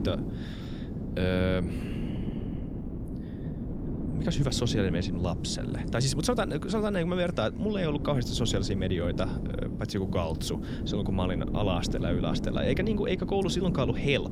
öö. Mikäs hyvä sosiaalinen lapselle? Tai siis, mutta sanotaan, sanotaan näin, kun mä vertaan, että mulla ei ollut kauheasti sosiaalisia medioita, paitsi kuin Galtsu. Silloin, kun mä olin ala-asteella ja eikä, niin kuin, eikä koulu silloinkaan ollut